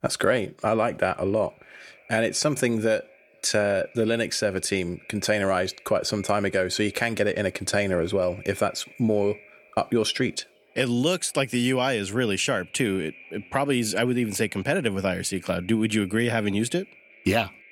great. I like that a lot. And it's something that uh, the Linux server team containerized quite some time ago. So you can get it in a container as well if that's more up your street. It looks like the UI is really sharp too. It, it probably is, I would even say, competitive with IRC Cloud. Do, would you agree, having used it? Yeah,